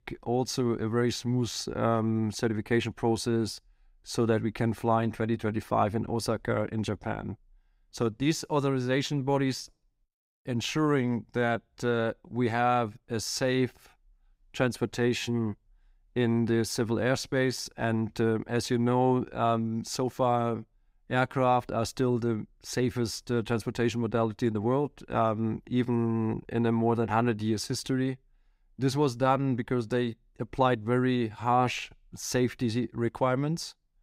also a very smooth um, certification process so that we can fly in 2025 in osaka, in japan. so these authorization bodies ensuring that uh, we have a safe, transportation in the civil airspace. and uh, as you know, um, so far, aircraft are still the safest uh, transportation modality in the world, um, even in a more than 100 years history. this was done because they applied very harsh safety requirements.